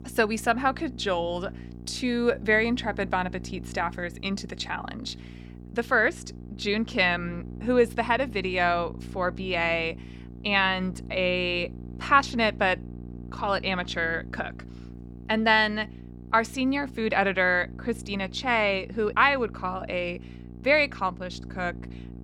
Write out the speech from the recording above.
So we somehow cajoled two very intrepid bon appetit staffers into the challenge. The first, June Kim, who is the head of video for BA and a passionate but call it amateur cook. And then our senior food editor, Christina Che, who I would call a very accomplished cook,